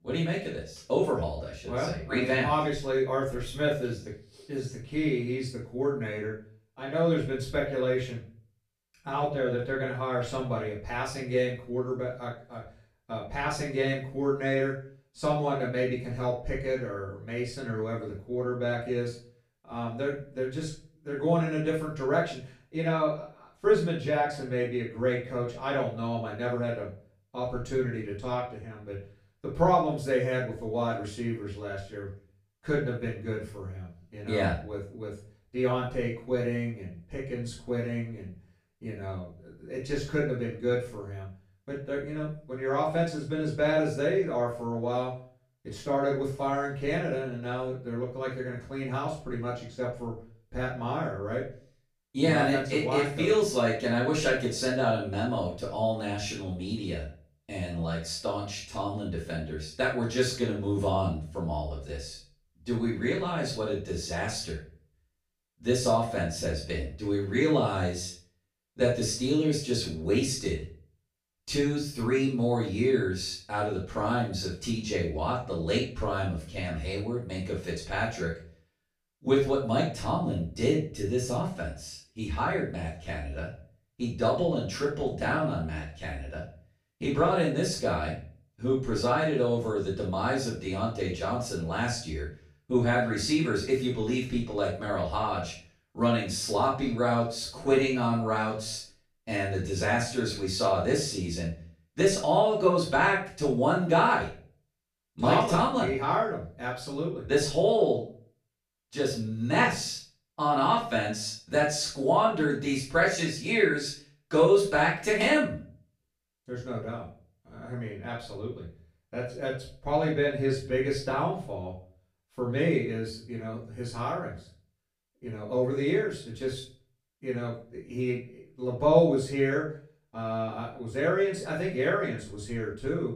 What do you make of this? Overhauled, I should well, say. Re-vamped. I mean, obviously, Arthur Smith is the is the key. He's the coordinator. I know there's been speculation out there that they're going to hire somebody, a passing game quarterback, a, a, a passing game coordinator, someone that maybe can help Pickett or Mason or whoever the quarterback is. um They're they're just they're going in a different direction. You know, Frisman Jackson may be a great coach. I don't know him. I never had to. Opportunity to talk to him, but the problems they had with the wide receivers last year couldn't have been good for him. You know, with with Deontay quitting and Pickens quitting, and you know, it just couldn't have been good for him. But you know, when your offense has been as bad as they are for a while, it started with firing Canada, and now they're looking like they're going to clean house pretty much, except for Pat Meyer, right? Yeah, and it it, it feels like, and I wish I could send out a memo to all national media. And like staunch Tomlin defenders, that were just going to move on from all of this. Do we realize what a disaster this offense has been? Do we realize that the Steelers just wasted two, three more years out of the primes of T.J. Watt, the late prime of Cam Hayward, Minka Fitzpatrick, with what Mike Tomlin did to this offense? He hired Matt Canada. He double and tripled down on Matt Canada. He brought in this guy who presided over the demise of Deontay Johnson last year, who had receivers, if you believe people like Merrill Hodge, running sloppy routes, quitting on routes, and the disasters we saw this season. This all goes back to one guy, Mike Tomlin. Tomlin. He hired him, absolutely. This whole just mess on offense that squandered these precious years goes back to him. There's no doubt. I mean, absolutely. That's that's probably been his biggest downfall. For me, is you know his hirings. You know, over the years, it just you know he Lebeau was here. Uh, was Arians? I think Arians was here too.